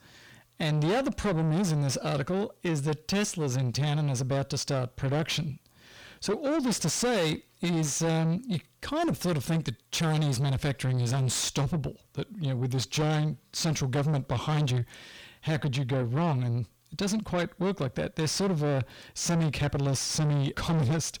And the other problem is in this article is that Tesla's in town and is about to start production. So, all this to say, is um, you kind of sort of think that chinese manufacturing is unstoppable that you know with this giant central government behind you how could you go wrong and it doesn't quite work like that there's sort of a semi-capitalist semi-communist